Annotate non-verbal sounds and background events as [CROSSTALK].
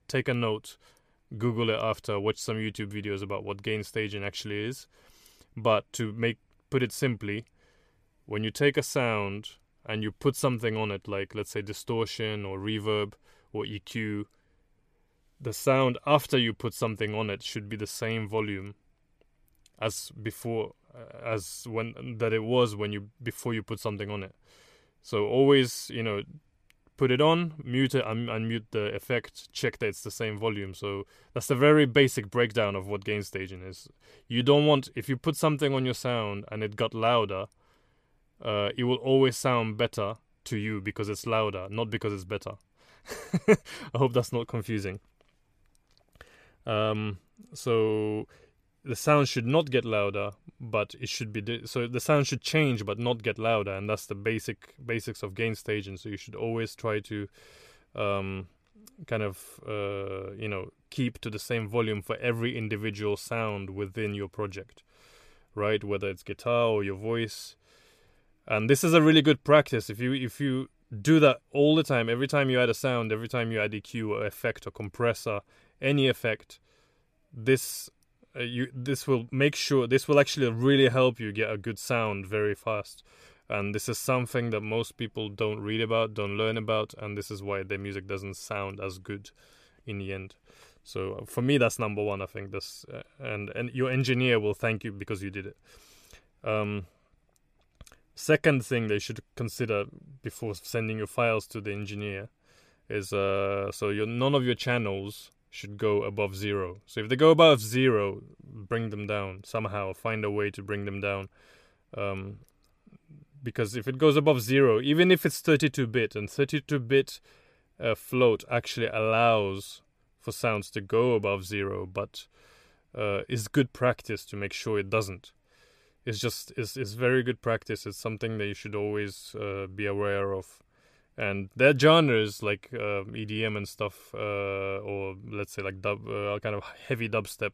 take a note google it after watch some youtube videos about what gain staging actually is but to make it simply, when you take a sound and you put something on it, like let's say distortion or reverb or EQ, the sound after you put something on it should be the same volume as before, as when that it was when you before you put something on it. So, always you know. Put it on, mute it, unmute un- the effect, check that it's the same volume. So that's the very basic breakdown of what gain staging is. You don't want. If you put something on your sound and it got louder, uh, it will always sound better to you because it's louder, not because it's better. [LAUGHS] I hope that's not confusing. Um, so. The sound should not get louder, but it should be di- so. The sound should change, but not get louder, and that's the basic basics of gain staging. So you should always try to um, kind of uh, you know keep to the same volume for every individual sound within your project, right? Whether it's guitar or your voice, and this is a really good practice. If you if you do that all the time, every time you add a sound, every time you add EQ or effect or compressor, any effect, this. Uh, you, this will make sure this will actually really help you get a good sound very fast and this is something that most people don't read about don't learn about and this is why their music doesn't sound as good in the end so for me that's number one I think this uh, and and your engineer will thank you because you did it um, Second thing they should consider before sending your files to the engineer is uh, so your none of your channels, should go above zero so if they go above zero bring them down somehow find a way to bring them down um, because if it goes above zero even if it's 32 bit and 32 bit a uh, float actually allows for sounds to go above zero but uh, is good practice to make sure it doesn't it's just it's, it's very good practice it's something that you should always uh, be aware of and their genres like uh, EDM and stuff, uh, or let's say like a uh, kind of heavy dubstep,